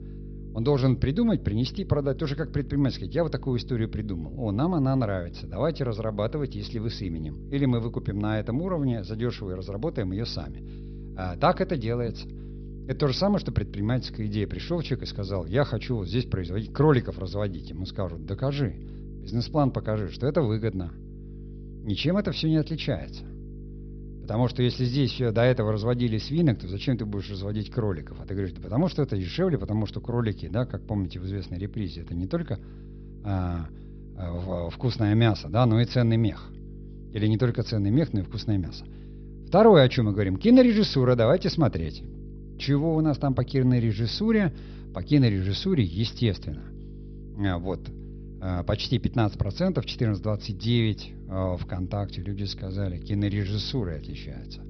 Он должен придумать, принести, продать. Тоже, как Сказать, я вот такую историю придумал. О, нам она нравится. Давайте разрабатывать, если вы с именем. Или мы выкупим на этом уровне, задешево и разработаем ее сами. А так это делается. Это то же самое, что предпринимательская идея. Пришел человек и сказал, я хочу здесь производить, кроликов разводить. Ему скажут, докажи, бизнес-план покажи, что это выгодно. Ничем это все не отличается. Потому что если здесь все до этого разводили свинок, то зачем ты будешь разводить кроликов? А ты говоришь, да, потому что это дешевле, потому что кролики, да, как помните в известной репризе, это не только а, вкусное мясо, да, но и ценный мех или не только ценный мех, но и вкусное мясо. Второе о чем мы говорим, кинорежиссура. Давайте смотреть. Чего у нас там по кинорежиссуре? По кинорежиссуре, естественно, вот почти 15 процентов, 14-29 ВКонтакте люди сказали, кинорежиссуры отличаются.